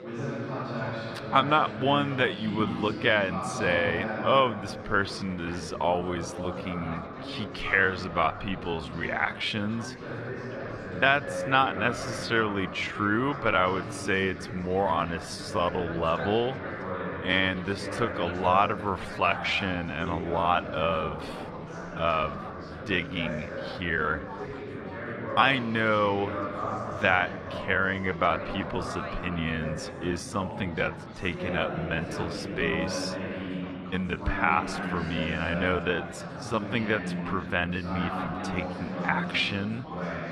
I'm not one that you would look at and say, "Oh, this person is always looking." He cares about people's reactions. That's not necessarily true, but I would say it's more on a subtle level and this took a lot of reflection and a lot of of digging here i know that caring about people's opinions is something that's taken up mental space in the past for me and i know that's something that's prevented me from taking action